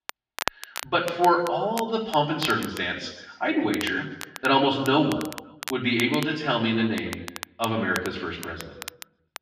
But for all the pomp and circumstance, I'd wager that almost no one would be able to tell me the name of America's first president.